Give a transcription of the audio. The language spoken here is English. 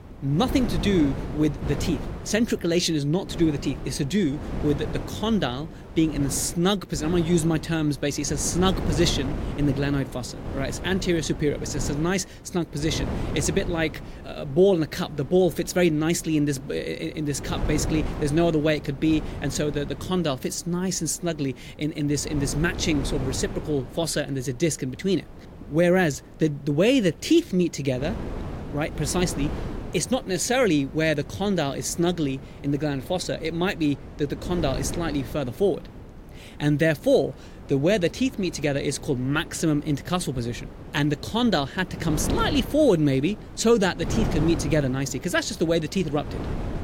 nothing to do with the teeth centric relation is not to do with the teeth it's to do with the condyle being in a snug position i'm going to use my terms basically it's a snug position in the glenoid fossa Alright, it's anterior superior but it's just a nice snug position it's a bit like a ball in a cup the ball fits very nicely in this in this cup basically there's no other way it could be and so the the condyle fits nice and snugly in in this in this matching sort of reciprocal fossa and there's a disc in between it whereas the the way the teeth meet together right precisely it's not necessarily where the condyle is snugly in the gland fossa, it might be that the condyle is slightly further forward. And therefore, the where the teeth meet together is called maximum intercussal position. And the condyle had to come slightly forward, maybe, so that the teeth can meet together nicely. Because that's just the way the teeth erupted,